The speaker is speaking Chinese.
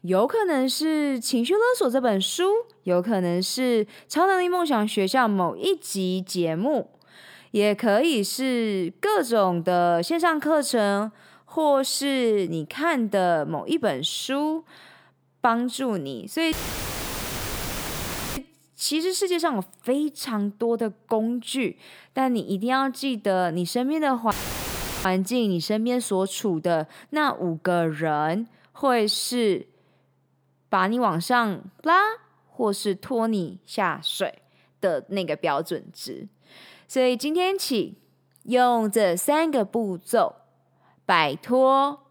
有可能是《情绪勒索》这本书，有可能是《超能力梦想学校》某一集节目。也可以是各种的线上课程，或是你看的某一本书帮助你。所以，其实世界上有非常多的工具，但你一定要记得，你身边的环境、你身边所处的那五个人，会是把你往上拉，或是拖你下水的那个标准值。所以，今天起。用这三个步骤摆脱